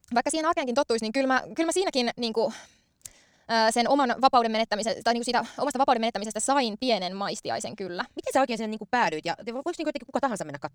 vaikka siihen arkeenkin tottuisi, niin kyllä mä, kyl mä siinäkin... Niin ku, sen oman vapauden menettämisen, tai niin kuin siitä omasta vapauden menettämisestä sain pienen maistiaisen kyllä. Miten sä oikein sinne niin kuin päädyit? Ja voiko niin kuin kuka tahansa mennä